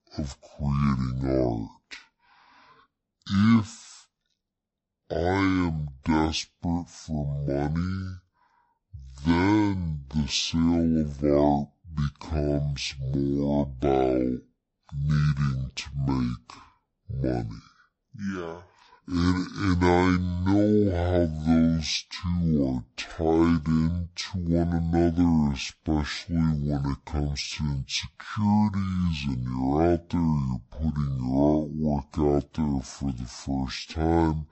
of creating art. If I am desperate for money, then the sale of art becomes more about needing to make money. Yeah. And, and I know how those two are tied into one another, especially when it comes to insecurities and you're out there, you're putting your artwork out there for the first time.